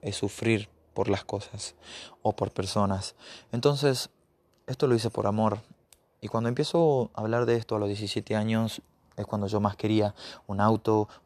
es sufrir por las cosas o por personas. Entonces, esto lo hice por amor. Y cuando empiezo a hablar de esto a los 17 años, es cuando yo más quería un auto,